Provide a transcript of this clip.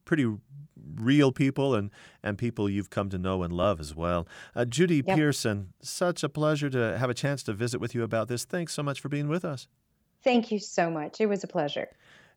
pretty real people and, and people you've come to know and love as well. Uh, Judy yep. Pearson, such a pleasure to have a chance to visit with you about this. Thanks so much for being with us. Thank you so much. It was a pleasure.